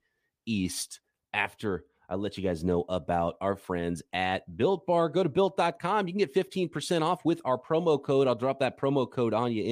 East after. I'll let you guys know about our friends at Built Bar. Go to Bilt.com. You can get 15% off with our promo code. I'll drop that promo code on you